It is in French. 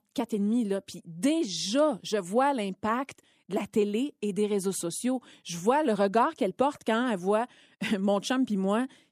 4, 4,5, là, puis déjà, je vois l'impact de la télé et des réseaux sociaux. Je vois le regard qu'elle porte quand elle voit mon chum et moi